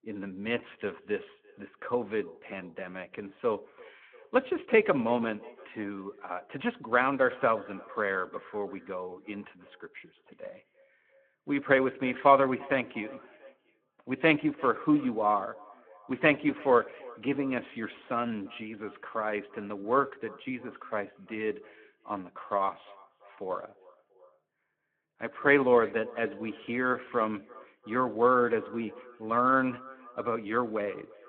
in the midst of this, this COVID pandemic. And so let's just take a moment to, uh, to just ground ourselves in prayer before we go into the scriptures today. We pray with me, Father, we thank you. We thank you for who you are. We thank you for giving us your Son, Jesus Christ, and the work that Jesus Christ did on the cross for us. I pray, Lord, that as we hear from your word, as we learn about your ways,